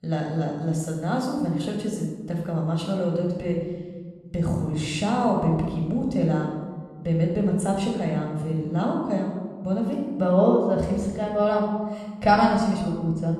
ל- לסדנה הזו, ואני חושבת שזה דווקא ממש לא להודות ב- בחולשה או בפגימות, אלא באמת במצב שקיים ולמה הוא קיים. בוא נבין. ברור, זה הכי מסקרן בעולם. כמה אנשים יש בקבוצה?